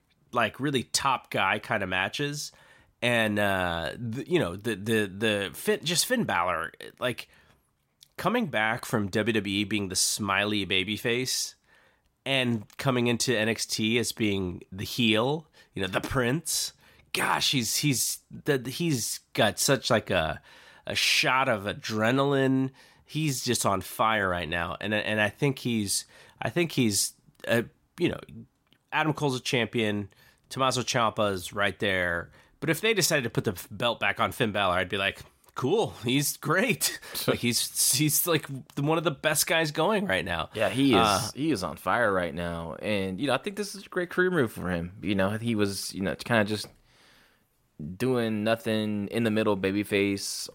like really top guy kind of matches and uh the, you know the the the Finn just Finn Balor like coming back from WWE being the smiley babyface and coming into NXT as being the heel, you know, the prince. Gosh, he's he's that he's got such like a a shot of adrenaline. He's just on fire right now, and and I think he's I think he's a, you know, Adam Cole's a champion. Tommaso Ciampa's right there. But if they decided to put the belt back on Finn Balor, I'd be like. Cool, he's great. like he's he's like one of the best guys going right now. Yeah, he is. Uh, he is on fire right now. And you know, I think this is a great career move for him. You know, he was you know kind of just doing nothing in the middle, babyface